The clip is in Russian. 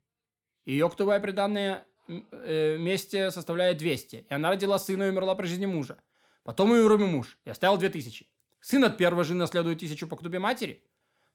Ее ктуба и приданное вместе составляют 200. И она родила сына и умерла при жизни мужа. Потом и у Руми муж. И оставил 2000. Сын от первой жены наследует тысячу по ктубе матери.